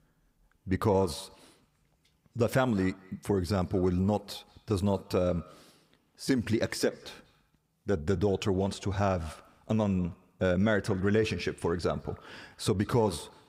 because the family, for example, will not does not um, simply accept that the daughter wants to have a non-marital uh, relationship, for example. So because